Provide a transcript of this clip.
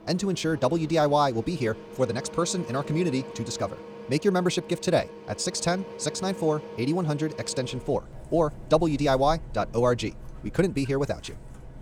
And to ensure WDIY will be here for the next person in our community to discover. Make your membership gift today at 610 694 8100 Extension 4 or wdiy.org. We couldn't be here without you.